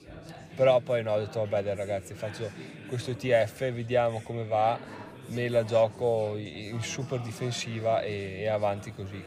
Però poi no, ho detto: vabbè ragazzi, faccio questo ETF, vediamo come va, me la gioco in super difensiva e, e avanti così.